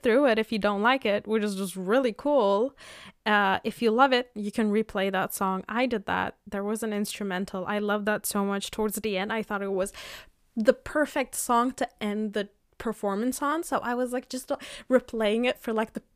through it if you don't like it, which is just really cool. Uh, if you love it, you can replay that song. I did that. There was an instrumental. I love that so much. Towards the end, I thought it was the perfect song to end the performance on. So I was like just uh, replaying it for like the